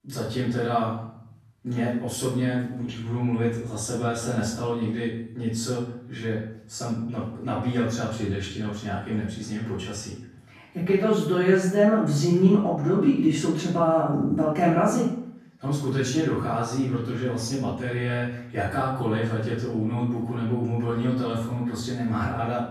zatím teda mě osobně, když budu mluvit za sebe, se nestalo nikdy nic, že jsem nabíjel třeba při dešti nebo při nějakým nepřízněným počasí. Jak je to s dojezdem v zimním období, když jsou třeba velké mrazy? Tam skutečně dochází, protože vlastně baterie jakákoliv, ať je to u notebooku nebo u mobilního telefonu, prostě nemá ráda